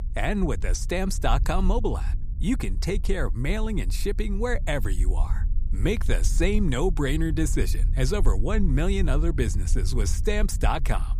And with the Stamps.com mobile app, you can take care of mailing and shipping wherever you are. Make the same no brainer decision as over 1 million other businesses with Stamps.com.